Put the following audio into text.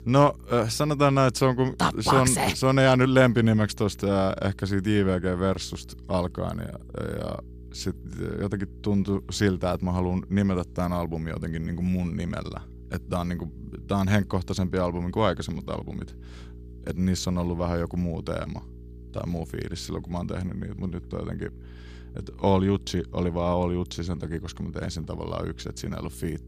No sanotaan näin, että se on, se on, se on jäänyt lempinimeksi tuosta ja ehkä siitä IVG-versusta alkaen. ja, ja sitten jotenkin tuntui siltä, että mä haluan nimetä tämän albumi jotenkin niin kuin mun nimellä. Että tää on, niin kuin, tää on henkkohtaisempi albumi kuin aikaisemmat albumit. Et niissä on ollut vähän joku muu teema tai muu fiilis silloin kun mä oon tehnyt niitä, mutta nyt on jotenkin että All Jutsi oli vaan All Jutsi sen takia, koska mä tein sen tavallaan yksi, että siinä ei ollut